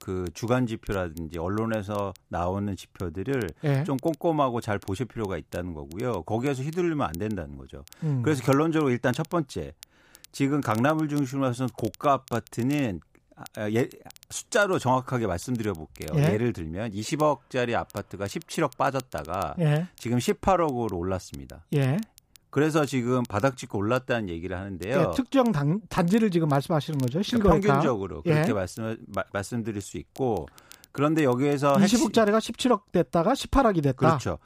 그 주간 지표라든지 언론에서 나오는 지표들을 네. 좀 꼼꼼하고 잘 보실 필요가 있다는 거고요. 거기에서 휘둘리면 안 된다는 거죠. 음. 그래서 결론적으로 일단 첫 번째 지금 강남을 중심으로 하는 고가 아파트는 숫자로 정확하게 말씀드려볼게요 예. 예를 들면 20억 짜리 아파트가 17억 빠졌다가 예. 지금 18억으로 올랐습니다 예 그래서 지금 바닥 찍고 올랐다는 얘기를 하는데요 예. 특정 단지를 지금 말씀하시는 거죠 실거래가. 그러니까 평균적으로 그렇게 예. 말씀 말씀드릴 수 있고 그런데 여기에서 핵시... 20억 짜리가 17억 됐다가 18억이 됐다 그렇죠